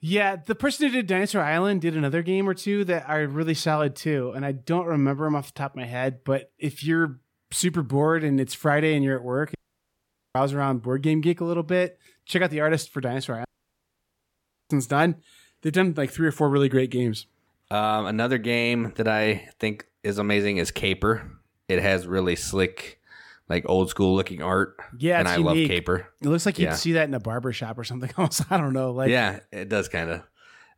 Yeah, the person who did Dinosaur Island did another game or two that are really solid too. And I don't remember them off the top of my head. But if you're super bored and it's Friday and you're at work browse around Board Game Geek a little bit, check out the artist for Dinosaur Island person's done they've done like three or four really great games um, another game that i think is amazing is caper it has really slick like old school looking art yeah and it's i love caper it looks like yeah. you'd see that in a barbershop or something else. i don't know like yeah it does kind of